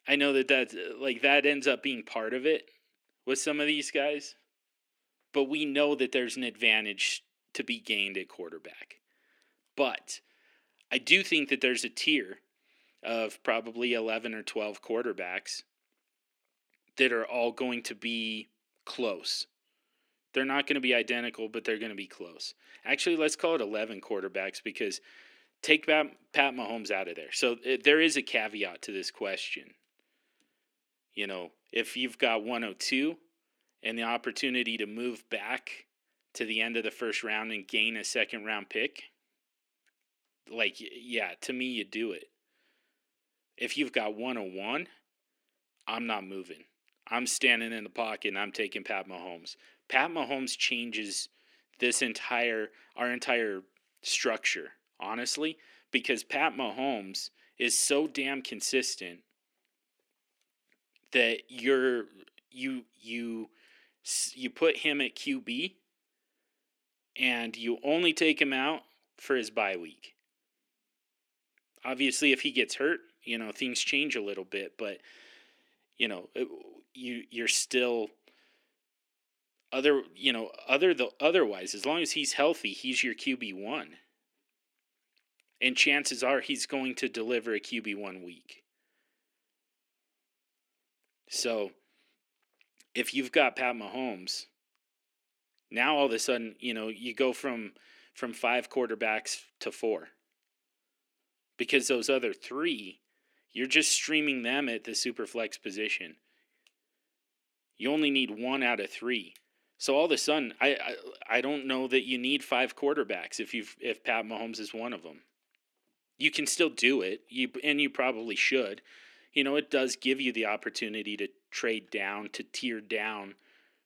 I know that that's like that ends up being part of it with some of these guys. But we know that there's an advantage to be gained at quarterback. But I do think that there's a tier of probably 11 or 12 quarterbacks that are all going to be close. They're not going to be identical, but they're going to be close. Actually, let's call it 11 quarterbacks because take Pat Mahomes out of there. So there is a caveat to this question. You know, if you've got 102 and the opportunity to move back to the end of the first round and gain a second round pick, like, yeah, to me, you do it. If you've got 101, I'm not moving. I'm standing in the pocket and I'm taking Pat Mahomes. Pat Mahomes changes this entire our entire structure, honestly, because Pat Mahomes is so damn consistent that you're you you you put him at QB and you only take him out for his bye week. Obviously, if he gets hurt, you know things change a little bit, but you know it, you you're still. Other, you know other the otherwise as long as he's healthy he's your QB1 and chances are he's going to deliver a QB1 week so if you've got Pat Mahomes now all of a sudden you know you go from from five quarterbacks to four because those other three you're just streaming them at the super flex position you only need one out of three so all of a sudden, I, I I don't know that you need five quarterbacks if you if Pat Mahomes is one of them. You can still do it. You and you probably should. You know, it does give you the opportunity to trade down, to tier down